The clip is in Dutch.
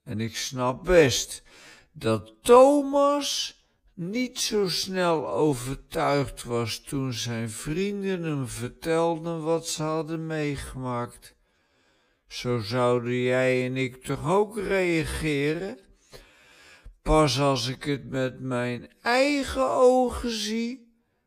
En ik snap best dat Thomas niet zo snel overtuigd was toen zijn vrienden hem vertelden wat ze hadden meegemaakt. Zo zouden jij en ik toch ook reageren? Pas als ik het met mijn eigen ogen zie